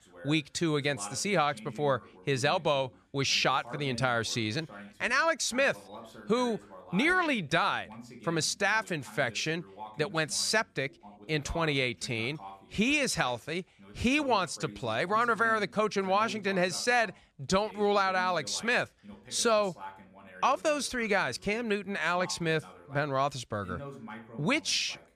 week two against the Seahawks before his elbow was shot for the entire season. And Alex Smith, who nearly died from a staph infection that went septic in 2018. He is healthy. He wants to play. Ron Rivera, the coach in Washington, has said don't rule out Alex Smith. So, of those three guys—Cam Newton, Alex Smith, Ben Roethlisberger—which